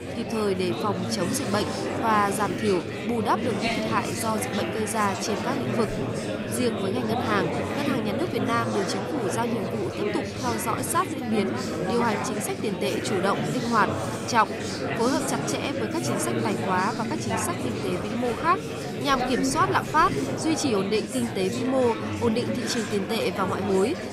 kịp thời để phòng chống dịch bệnh và giảm thiểu bù đắp được những thiệt hại do dịch bệnh gây ra trên các lĩnh vực Riêng với ngành ngân hàng, Ngân hàng Nhà nước Việt Nam được chính phủ giao nhiệm vụ tiếp tục theo dõi sát diễn biến, điều hành chính sách tiền tệ chủ động, linh hoạt, thận trọng, phối hợp chặt chẽ với các chính sách tài khóa và các chính sách kinh tế vĩ mô khác, nhằm kiểm soát lạm phát, duy trì ổn định kinh tế vĩ mô, ổn định thị trường tiền tệ và ngoại hối,